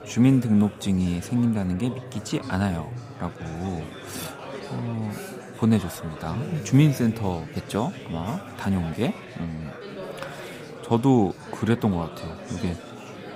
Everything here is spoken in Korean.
주민등록증이 생긴다는 게 믿기지 않아요라고 어, 보내줬습니다. 주민센터겠죠 아마 다녀온 게 음. 저도 그랬던 것 같아요. 이게